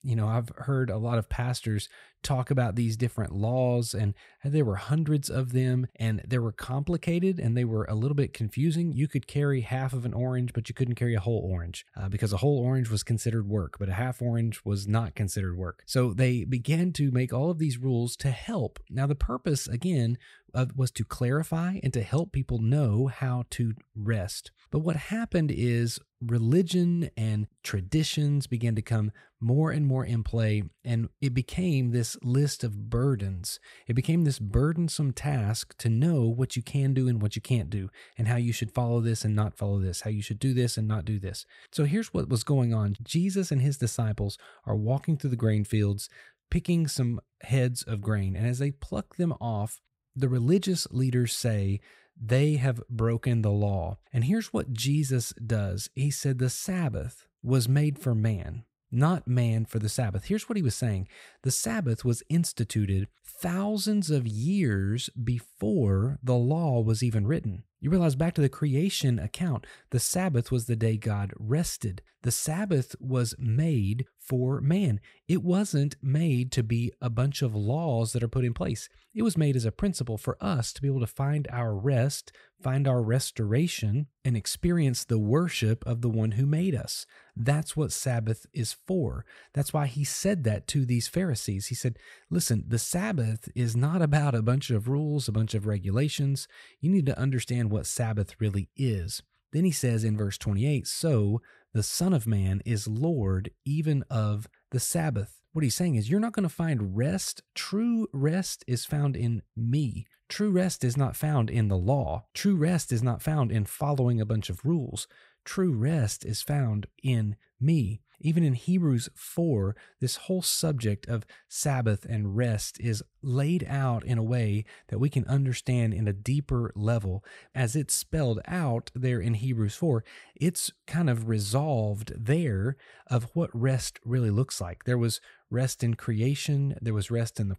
You know, I've heard a lot of pastors talk about these different laws, and there were hundreds of them, and they were complicated and they were a little bit confusing. You could carry half of an orange, but you couldn't carry a whole orange uh, because a whole orange was considered work, but a half orange was not considered work. So they began to make all of these rules to help. Now, the purpose, again, uh, was to clarify and to help people know how to rest. But what happened is, Religion and traditions began to come more and more in play, and it became this list of burdens. It became this burdensome task to know what you can do and what you can't do, and how you should follow this and not follow this, how you should do this and not do this. So here's what was going on Jesus and his disciples are walking through the grain fields, picking some heads of grain, and as they pluck them off, the religious leaders say they have broken the law. And here's what Jesus does. He said the Sabbath was made for man, not man for the Sabbath. Here's what he was saying the Sabbath was instituted thousands of years before the law was even written. You realize back to the creation account, the Sabbath was the day God rested, the Sabbath was made. For man, it wasn't made to be a bunch of laws that are put in place. It was made as a principle for us to be able to find our rest, find our restoration, and experience the worship of the one who made us. That's what Sabbath is for. That's why he said that to these Pharisees. He said, Listen, the Sabbath is not about a bunch of rules, a bunch of regulations. You need to understand what Sabbath really is. Then he says in verse 28 So the Son of Man is Lord even of the Sabbath. What he's saying is, you're not going to find rest. True rest is found in me. True rest is not found in the law. True rest is not found in following a bunch of rules. True rest is found in me. Even in Hebrews 4, this whole subject of Sabbath and rest is laid out in a way that we can understand in a deeper level. As it's spelled out there in Hebrews 4, it's kind of resolved there of what rest really looks like. There was rest in creation, there was rest in the